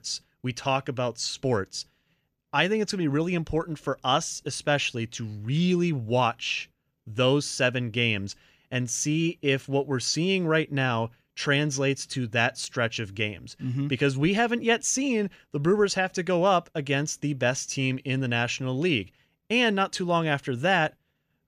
we talk about sports. I think it's going to be really important for us, especially, to really watch those seven games and see if what we're seeing right now translates to that stretch of games. Mm-hmm. Because we haven't yet seen the Brewers have to go up against the best team in the National League. And not too long after that,